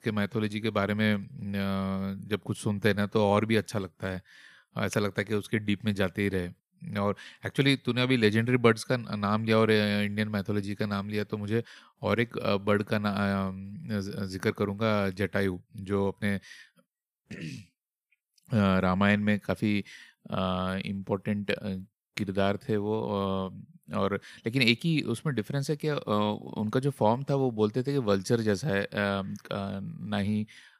के मैथोलॉजी के बारे में जब कुछ सुनते हैं ना तो और भी अच्छा लगता है ऐसा लगता है कि उसके डीप में जाते ही रहे और एक्चुअली तूने अभी लेजेंडरी बर्ड्स का नाम लिया और इंडियन मैथोलॉजी का नाम लिया तो मुझे और एक बर्ड का ना जिक्र करूंगा जटायु जो अपने रामायण में काफी इम्पोर्टेंट किरदार थे वो आ, और लेकिन एक ही उसमें डिफरेंस है कि उनका जो फॉर्म था वो बोलते थे कि वल्चर जैसा है आ, ना ही